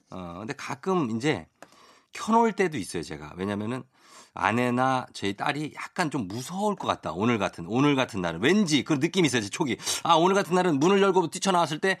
그런데 어 가끔 이제 켜놓을 때도 있어요, 제가. 왜냐하면은 아내나 저희 딸이 약간 좀 무서울 것 같다. 오늘 같은 오늘 같은 날은 왠지 그 느낌 이 있어요, 초기. 아 오늘 같은 날은 문을 열고 뛰쳐나왔을 때